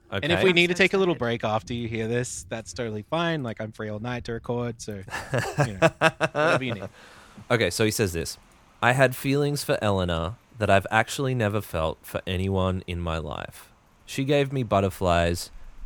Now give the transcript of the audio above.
And if we that's need so to take excited. a little break after you hear this, that's totally fine. Like, I'm free all night to record, so you know, whatever you need. Okay. So he says this: I had feelings for Eleanor that I've actually never felt for anyone in my life. She gave me butterflies